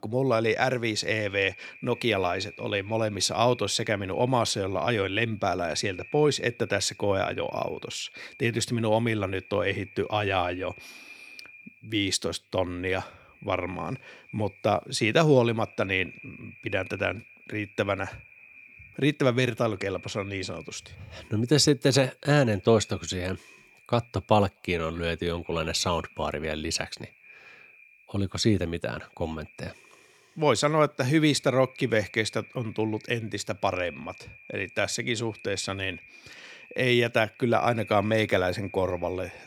kuin mulla, eli R5EV-nokialaiset oli molemmissa autoissa sekä minun omassa, jolla ajoin lempäällä ja sieltä pois, että tässä koeajo-autossa. Tietysti minun omilla nyt on ehitty ajaa jo 15 tonnia varmaan, mutta siitä huolimatta, niin pidän tätä riittävänä, riittävän vertailukelpoisena niin sanotusti. No mitä sitten se, se äänen toistokseen? katto palkkiin on lyöty jonkunlainen soundbaari vielä lisäksi, niin oliko siitä mitään kommentteja? Voi sanoa, että hyvistä rokkivehkeistä on tullut entistä paremmat. Eli tässäkin suhteessa niin ei jätä kyllä ainakaan meikäläisen korvalle